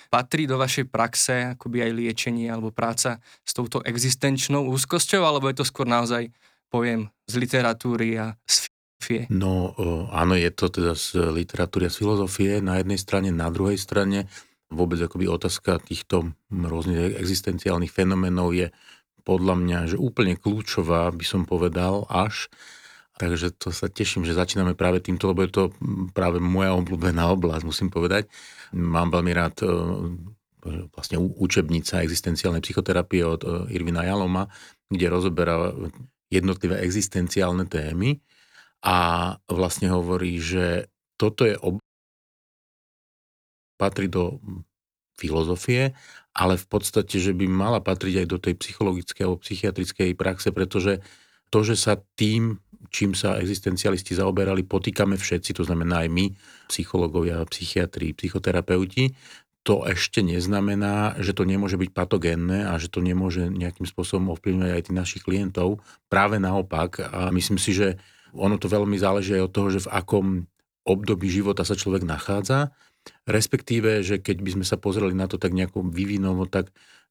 Patrí do vašej praxe akoby aj liečenie alebo práca s touto existenčnou úzkosťou alebo je to skôr naozaj pojem z literatúry a z filozofie? No áno, je to teda z literatúry a z filozofie na jednej strane, na druhej strane vôbec akoby otázka týchto rôznych existenciálnych fenomenov je podľa mňa, že úplne kľúčová by som povedal až Takže to sa teším, že začíname práve týmto, lebo je to práve moja obľúbená oblasť, musím povedať. Mám veľmi rád vlastne učebnica existenciálnej psychoterapie od Irvina Jaloma, kde rozoberá jednotlivé existenciálne témy a vlastne hovorí, že toto je oblasť, patrí do filozofie, ale v podstate, že by mala patriť aj do tej psychologickej alebo psychiatrickej praxe, pretože to, že sa tým čím sa existencialisti zaoberali, potýkame všetci, to znamená aj my, psychológovia, psychiatri, psychoterapeuti, to ešte neznamená, že to nemôže byť patogénne a že to nemôže nejakým spôsobom ovplyvňovať aj tých našich klientov. Práve naopak, a myslím si, že ono to veľmi záleží aj od toho, že v akom období života sa človek nachádza, respektíve, že keď by sme sa pozreli na to tak nejakom vývinovo, tak